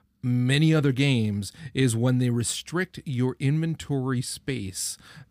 Many other games is when they restrict your inventory space,